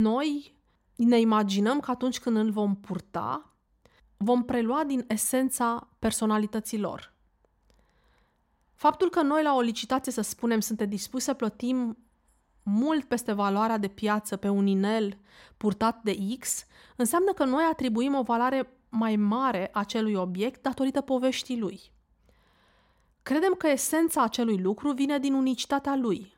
noi ne imaginăm că atunci când îl vom purta, Vom prelua din esența personalităților. Faptul că noi, la o licitație, să spunem: Suntem dispuși să plătim mult peste valoarea de piață pe un inel purtat de X, înseamnă că noi atribuim o valoare mai mare acelui obiect datorită poveștii lui. Credem că esența acelui lucru vine din unicitatea lui,